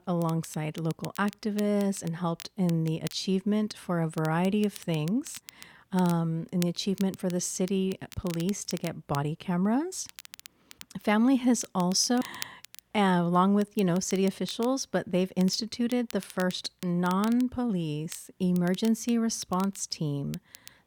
alongside local activists and helped in the achievement for a variety of things, um, in the achievement for the city police to get body cameras. Family has also. Uh, along with you know city officials, but they've instituted the first non-police emergency response team